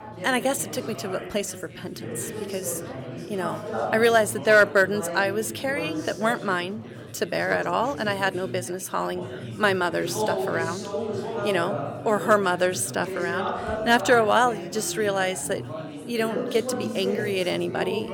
And I guess it took me to a place of repentance because, you know, I realized that there are burdens I was carrying that weren't mine to bear at all. And I had no business hauling my mother's stuff around, you know or her mother's stuff around. And after a while, you just realize that you don't get to be angry at anybody